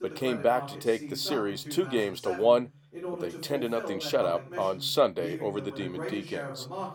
but came back to take the series two games to one with a 10 0 shutout on Sunday over the Demon Deacons.